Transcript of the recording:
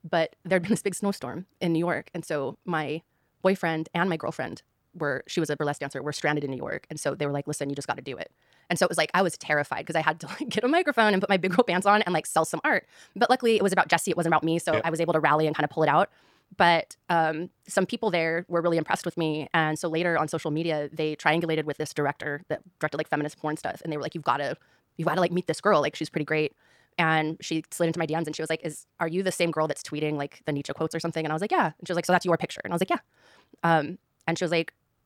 but there had been this big snowstorm in new york and so my boyfriend and my girlfriend were she was a burlesque dancer, were stranded in New York, and so they were like, Listen, you just gotta do it. And so it was like, I was terrified because I had to like, get a microphone and put my big girl pants on and like sell some art. But luckily, it was about Jesse, it wasn't about me, so yeah. I was able to rally and kind of pull it out. But um, some people there were really impressed with me, and so later on social media, they triangulated with this director that directed like feminist porn stuff, and they were like, You've gotta. You've got to like meet this girl. Like she's pretty great, and she slid into my DMs, and she was like, "Is are you the same girl that's tweeting like the Nietzsche quotes or something?" And I was like, "Yeah." And she was like, "So that's your picture?" And I was like, "Yeah." Um, and she was like,